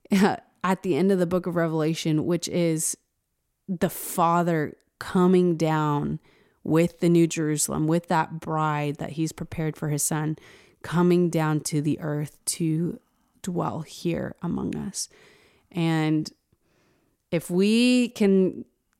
at the end of the book of Revelation, which is the Father coming down with the New Jerusalem with that Bride that He's prepared for His Son. Coming down to the earth to dwell here among us. And if we can